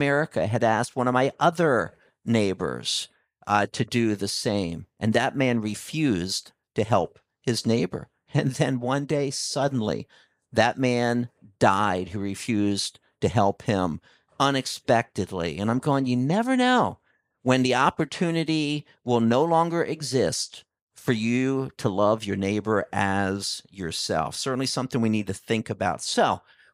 had asked one of my other neighbors uh, to do the same. And that man refused to help his neighbor. And then one day, suddenly, that man died who refused to help him unexpectedly. And I'm going, you never know when the opportunity will no longer exist. For you to love your neighbor as yourself. Certainly something we need to think about. So